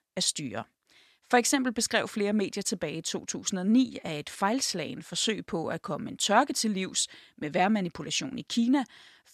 at styre. For eksempel beskrev flere medier tilbage i 2009, at et fejlslagen forsøg på at komme en tørke til livs med værmanipulation i Kina,